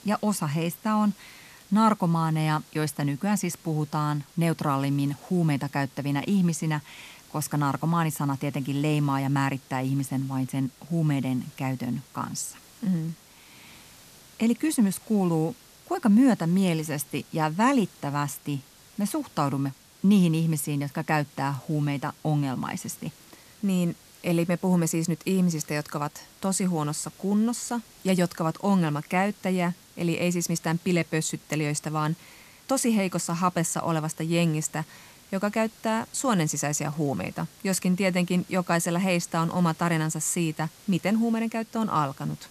Ja osa heistä on narkomaaneja, joista nykyään siis puhutaan neutraalimmin huumeita käyttävinä ihmisinä, koska narkomaanisana tietenkin leimaa ja määrittää ihmisen vain sen huumeiden käytön kanssa. Mm. Eli kysymys kuuluu, kuinka myötämielisesti ja välittävästi me suhtaudumme niihin ihmisiin, jotka käyttää huumeita ongelmaisesti. Niin Eli me puhumme siis nyt ihmisistä, jotka ovat tosi huonossa kunnossa ja jotka ovat ongelmakäyttäjiä. Eli ei siis mistään pilepössyttelijöistä, vaan tosi heikossa hapessa olevasta jengistä, joka käyttää sisäisiä huumeita. Joskin tietenkin jokaisella heistä on oma tarinansa siitä, miten huumeiden käyttö on alkanut